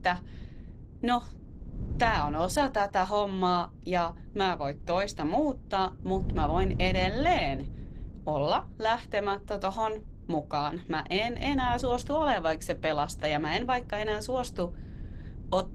no, tämä on osa tätä hommaa ja mä voin toista muuttaa, mutta mä voin edelleen olla lähtemättä tuohon mukaan. Mä en enää suostu olevaksi se pelastaja. Mä en vaikka enää suostu